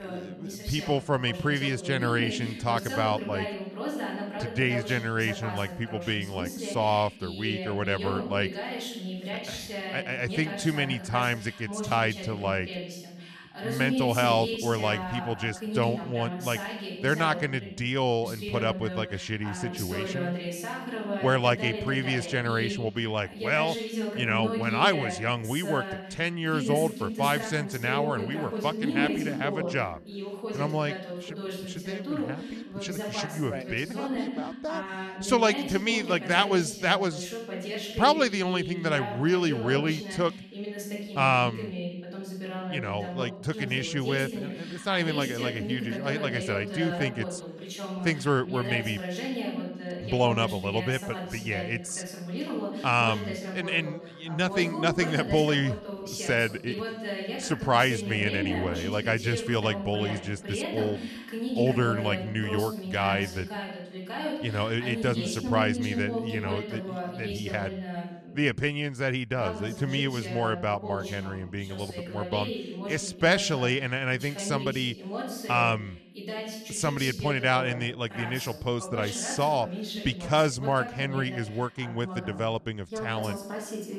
people from a previous generation talk about like today's generation, like people being like soft or weak or whatever, like I, I think too many times it gets tied to like mental health or like people just don't want, like they're not going to deal and put up with like a shitty situation where like a previous generation will be like, well, you know when i was young we worked at 10 years old for 5 cents an hour and we were fucking happy to have a job and i'm like should should they have been happy should should you have right. been happy about that so like to me like that was that was probably the only thing that i really really took um you know like took an issue with and, and it's not even like a, like a huge issue I, like i said i do think it's things were were maybe blown up a little bit but but yeah it's um and and nothing nothing that bully said surprised me in any way like I just feel like Bully's just this old older like New York guy that you know it, it doesn't surprise me that you know that that he had the opinions that he does like, to me it was more about Mark Henry and being a little bit more bummed especially and and I think somebody um somebody had pointed out in the like the initial post that I saw because Mark Henry is working with the developing of talent